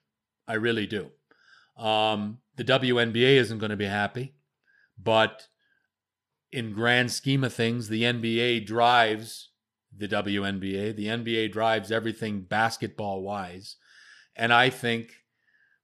i really do. Um, the wnba isn't going to be happy, but in grand scheme of things, the nba drives. The WNBA, the NBA drives everything basketball-wise, and I think